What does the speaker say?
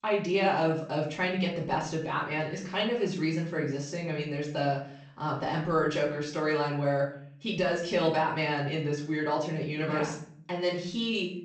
idea of of trying to get the best of Batman is kind of his reason for existing. I mean, there's the um, the Emperor Joker storyline where he does kill Batman in this weird alternate universe, yeah. and then he